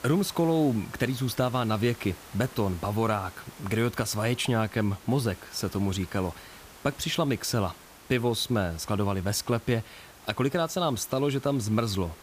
Rum s kolou, který zůstává na věky. Beton, bavorák, griotka s vaječňákem, mozek se tomu říkalo. Pak přišla mixela. Pivo jsme skladovali ve sklepě a kolikrát se nám stalo, že tam zmrzlo,